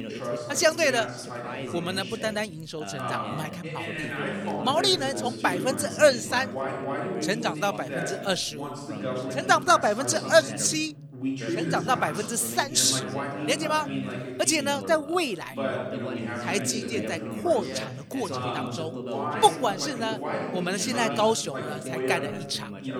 。那相对的，我们呢不单单营收成长，我们还看毛利的。毛利呢从百分之二十三成长到百分之二十五，成长不到百分之二十七，成长到百分之三十，了解吗？而且呢，在未来，台积电在扩厂的过程当中，不管是呢，我们现在高雄呢才盖了一场